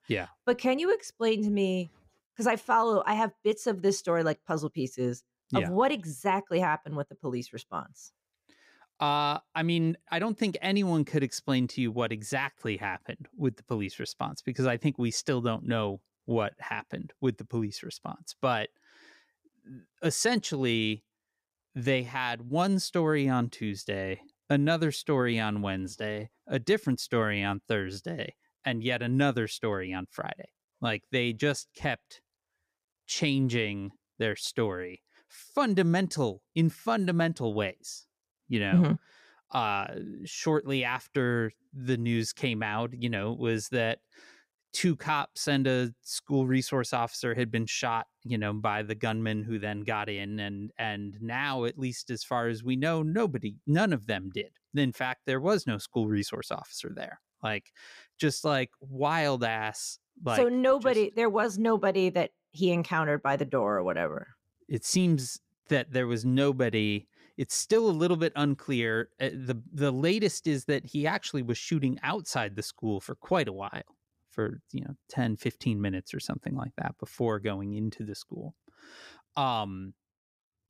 Yeah. But can you explain to me? Because I follow. I have bits of this story like puzzle pieces. Of yeah. what exactly happened with the police response? Uh, I mean, I don't think anyone could explain to you what exactly happened with the police response because I think we still don't know what happened with the police response. But essentially, they had one story on Tuesday, another story on Wednesday, a different story on Thursday, and yet another story on Friday. Like they just kept changing their story fundamental in fundamental ways you know mm-hmm. uh shortly after the news came out you know was that two cops and a school resource officer had been shot you know by the gunman who then got in and and now at least as far as we know nobody none of them did in fact there was no school resource officer there like just like wild ass like, so nobody just, there was nobody that he encountered by the door or whatever it seems that there was nobody. It's still a little bit unclear. Uh, the, the latest is that he actually was shooting outside the school for quite a while, for you know, 10, 15 minutes or something like that before going into the school. Um